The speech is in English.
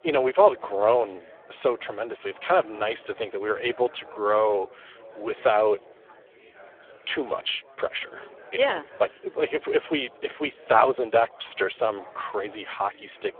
you know, we've all grown so tremendously. It's kind of nice to think that we were able to grow without too much pressure. You know? Yeah. Like like if if we if we thousand X or some crazy hockey stick